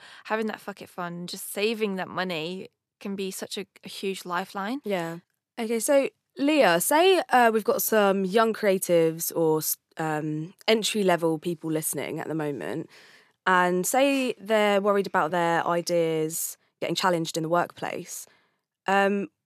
having that fuck it fund, just saving that money, can be such a, a huge lifeline. Yeah. Okay, so Leah, say uh, we've got some young creatives or um, entry level people listening at the moment, and say they're worried about their ideas getting challenged in the workplace. Um,